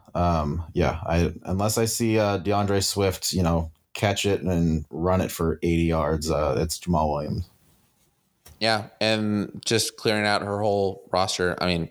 Um yeah. I unless I see uh DeAndre Swift, you know, catch it and run it for eighty yards, uh it's Jamal Williams. Yeah, and just clearing out her whole roster. I mean,